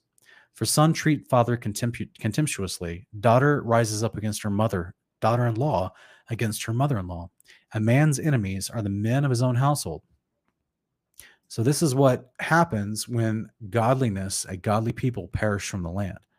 for son treat father contemptu- contemptuously daughter rises up against her mother daughter-in-law against her mother-in-law a man's enemies are the men of his own household so this is what happens when godliness, a godly people, perish from the land,